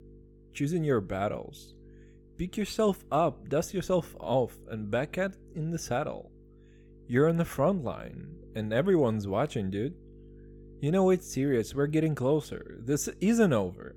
Choosing your battles. Pick yourself up, dust yourself off, and back at in the saddle. You're on the front line and everyone's watching dude. You know it's serious, we're getting closer. This isn't over.